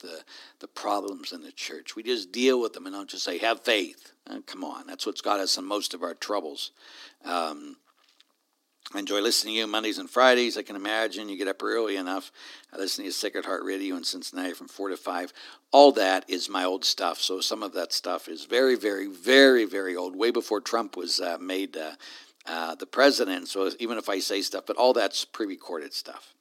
the problems in the church. We just deal with them and don't just say, have faith. Oh, come on. That's what's got us in most of our troubles. Um, I enjoy listening to you Mondays and Fridays. I can imagine you get up early enough. I listen to Sacred Heart Radio in Cincinnati from 4 to 5. All that is my old stuff. So some of that stuff is very, very, very, very old. Way before Trump was uh, made. Uh, uh, the president, so even if I say stuff, but all that's pre recorded stuff.